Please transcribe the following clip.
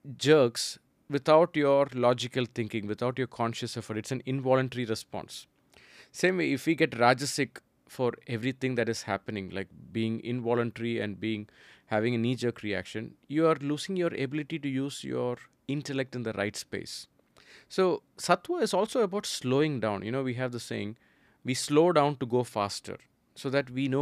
jerks without your logical thinking, without your conscious effort. It's an involuntary response. Same way, if we get Rajasik for everything that is happening like being involuntary and being having a knee-jerk reaction you are losing your ability to use your intellect in the right space so sattva is also about slowing down you know we have the saying we slow down to go faster so that we